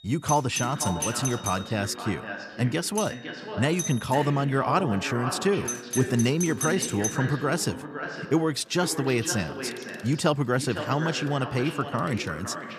you call the shots on what's in your podcast queue. And guess what? Now you can call them on your auto insurance too with the Name Your Price tool from Progressive. It works just the way it sounds. You tell Progressive how much you want to pay for car insurance,